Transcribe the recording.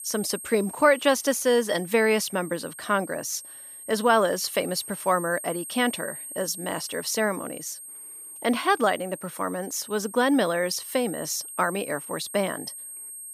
some Supreme Court justices, and various members of Congress, as well as famous performer Eddie Cantor as Master of Ceremonies. And headlining the performance was Glenn Miller's famous Army Air Force Band.